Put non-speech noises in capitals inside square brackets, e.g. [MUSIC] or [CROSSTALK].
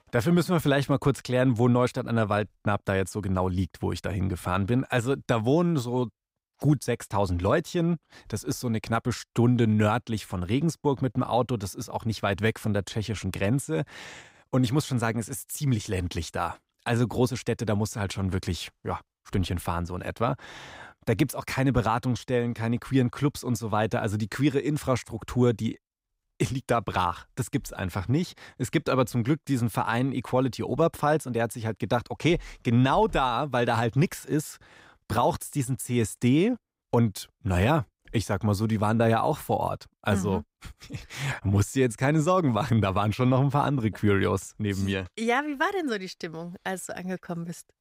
Dafür müssen wir vielleicht mal kurz klären, wo Neustadt an der Waldnab da jetzt so genau liegt, wo ich da hingefahren bin. Also, da wohnen so gut 6000 Leutchen. Das ist so eine knappe Stunde nördlich von Regensburg mit dem Auto. Das ist auch nicht weit weg von der tschechischen Grenze. Und ich muss schon sagen, es ist ziemlich ländlich da. Also, große Städte, da musst du halt schon wirklich ja, Stündchen fahren, so und etwa. Da gibt es auch keine Beratungsstellen, keine queeren Clubs und so weiter. Also, die queere Infrastruktur, die Liegt da brach, das gibt es einfach nicht. Es gibt aber zum Glück diesen Verein Equality Oberpfalz und der hat sich halt gedacht, okay, genau da, weil da halt nichts ist, braucht es diesen CSD. Und naja, ich sag mal so, die waren da ja auch vor Ort. Also mhm. [LAUGHS] musst du jetzt keine Sorgen machen. Da waren schon noch ein paar andere Curios neben mir. Ja, wie war denn so die Stimmung, als du angekommen bist?